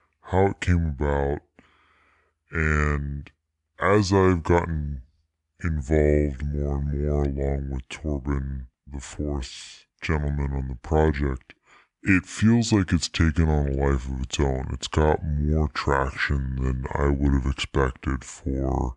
how it came about. And as I've gotten involved more and more along with Torben, the fourth gentleman on the project, it feels like it's taken on a life of its own. It's got more traction than I would have expected for